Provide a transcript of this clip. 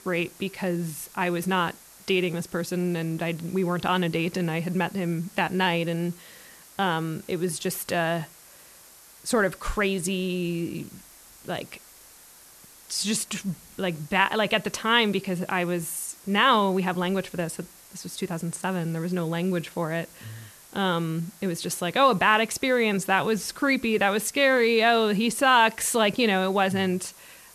rape because I was not dating this person, and I'd, we weren't on a date. And I had met him that night, and um, it was just a sort of crazy, like just like bad. Like at the time, because I was now we have language for this. This was 2007. There was no language for it. Mm-hmm. Um, it was just like oh a bad experience that was creepy that was scary oh he sucks like you know it wasn't